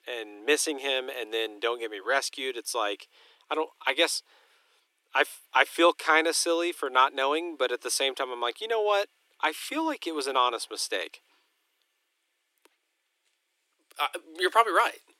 and missing him. And then don't get me rescued. It's like, I don't, I guess I, f- I feel kind of silly for not knowing, but at the same time, I'm like, you know what? I feel like it was an honest mistake. Uh, you're probably right.